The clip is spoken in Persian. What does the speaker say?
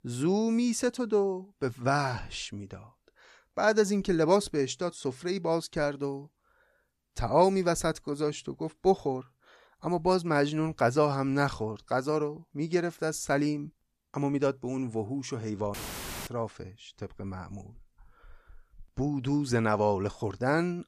زومی ستود و دو به وحش میداد بعد از اینکه لباس به داد سفره ای باز کرد و می وسط گذاشت و گفت بخور اما باز مجنون غذا هم نخورد غذا رو میگرفت از سلیم اما میداد به اون وحوش و حیوانات اطرافش طبق معمول بودوز نوال خوردن